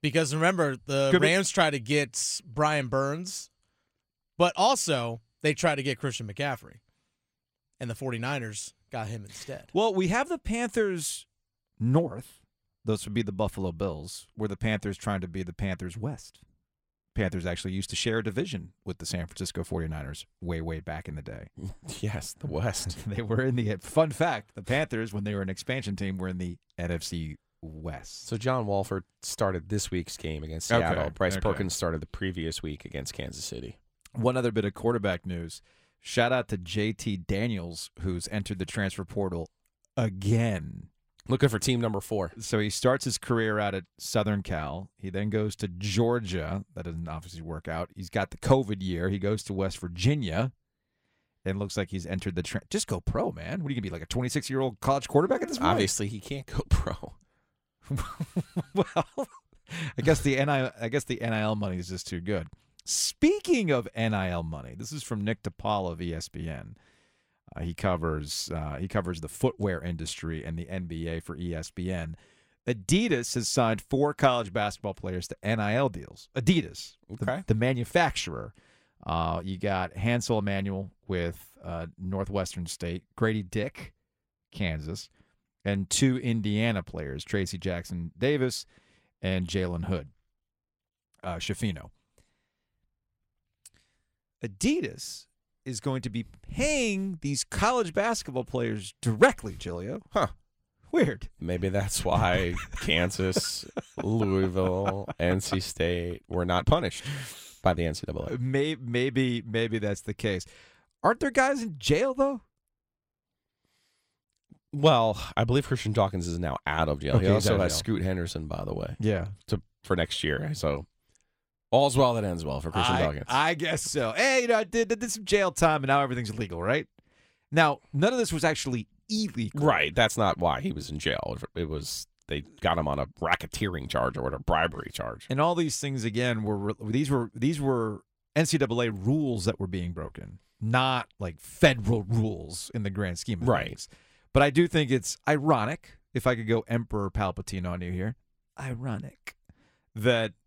because remember the we- Rams tried to get Brian Burns but also they tried to get Christian McCaffrey and the 49ers got him instead. Well, we have the Panthers North, those would be the Buffalo Bills, where the Panthers trying to be the Panthers West. Panthers actually used to share a division with the San Francisco 49ers way, way back in the day. Yes, the West. They were in the fun fact, the Panthers, when they were an expansion team, were in the NFC West. So John Walford started this week's game against Seattle. Bryce Perkins started the previous week against Kansas City. One other bit of quarterback news. Shout out to JT Daniels, who's entered the transfer portal again. Looking for team number four. So he starts his career out at Southern Cal. He then goes to Georgia. That doesn't obviously work out. He's got the COVID year. He goes to West Virginia. And looks like he's entered the tra- just go pro man. What are you gonna be like a 26 year old college quarterback at this point? Obviously he can't go pro. well, I guess the nil I guess the nil money is just too good. Speaking of nil money, this is from Nick DePaul of ESPN. Uh, he covers uh, he covers the footwear industry and the NBA for ESPN. Adidas has signed four college basketball players to NIL deals. Adidas, the, okay, the manufacturer. Uh, you got Hansel Emanuel with uh, Northwestern State, Grady Dick, Kansas, and two Indiana players, Tracy Jackson Davis and Jalen Hood. Uh, Shafino. Adidas. Is going to be paying these college basketball players directly, Julio. Huh. Weird. Maybe that's why Kansas, Louisville, NC State were not punished by the NCAA. Maybe, maybe, maybe that's the case. Aren't there guys in jail though? Well, I believe Christian Dawkins is now out of jail. Okay, he also has Scoot Henderson, by the way. Yeah, to for next year. So all's well that ends well for christian Dawkins. i guess so hey you know i did, did some jail time and now everything's illegal right now none of this was actually illegal right that's not why he was in jail it was they got him on a racketeering charge or a bribery charge and all these things again were these were these were ncaa rules that were being broken not like federal rules in the grand scheme of right. things but i do think it's ironic if i could go emperor palpatine on you here ironic that